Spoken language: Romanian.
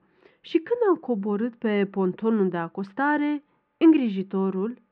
Și când am coborât pe pontonul de acostare, îngrijitorul